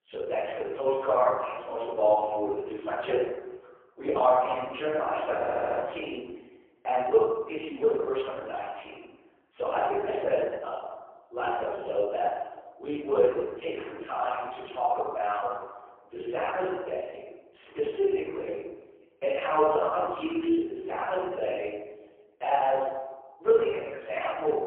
So thanks for the postcard. Thanks most of all for the new friendship. We are in Jeremiah 17, and look, if you would, at verse number 19. So I think I said uh, last episode that we would take some time to talk about the Sabbath day specifically. And how God used the Sabbath day as really an example